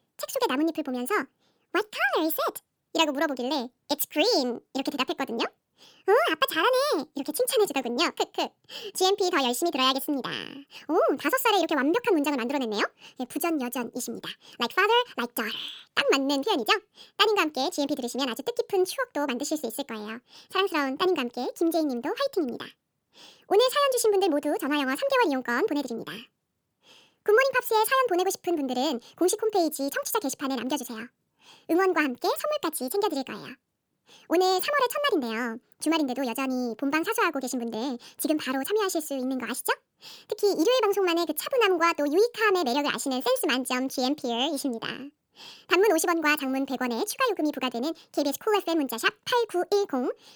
책 속에 나뭇잎을 보면서 What color is it? 이라고 물어보길래 It's green. 이렇게 대답했거든요. 오, 아빠 잘하네. 이렇게 칭찬해주더군요. 크크. GMP 더 열심히 들어야겠습니다. 오, 다섯 살에 이렇게 완벽한 문장을 만들어냈네요. 부전 여전이십니다. Like father, like daughter. 딱 맞는 표현이죠. 따님과 함께 GMP 들으시면 아주 뜻깊은 추억도 만드실 수 있을 거예요. 사랑스러운 따님과 함께 김재인님도 화이팅입니다. 오늘 사연 주신 분들 모두 전화 영어 3개월 이용권 보내 드립니다. 굿모닝 팝스에 사연 보내고 싶은 분들은 공식 홈페이지 청취자 게시판에 남겨 주세요. 응원과 함께 선물까지 챙겨 드릴 거예요. 오늘 3월의 첫날인데요. 주말인데도 여전히 본방 사수하고 계신 분들 지금 바로 참여하실 수 있는 거 아시죠? 특히, 일요일 방송만의 그 차분함과 또 유익함의 매력을 아시는 센스 만점 GM Peer이십니다. 단문 50원과 장문 100원에 추가 요금이 부과되는 KBS CoolFM 문자샵 8910